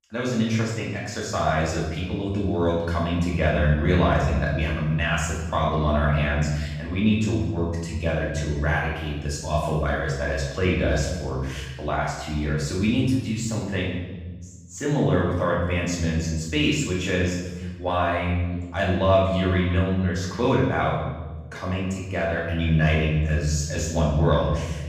that was an interesting exercise of people of the world coming together and realizing that we have a massive problem on our hands and we need to work together to eradicate this awful virus that has plagued us for the last two years. So, we need to do something similar with our advancements in space, which is why I love Yuri Milner's quote about coming together and uniting as as one world